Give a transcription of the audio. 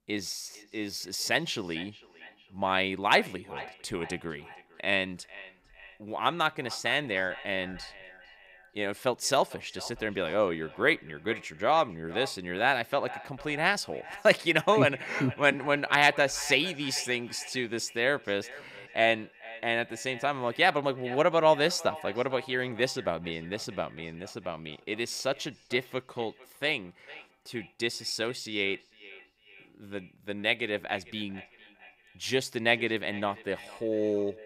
is is essentially my livelihood to a degree, and I'm not going to stand there and you know felt selfish to sit there and be like, oh, you're great and you're good at your job and you're this and you're that. I felt like a complete asshole, like you know. And when when I had to say these things to this therapist, and and at the same time, I'm like, yeah, but I'm like, well, what about all this stuff? Like, what about hearing this about me and this about me and this about me? It is such a difficult thing to disassociate. The, the negative as being just the negative and not the whole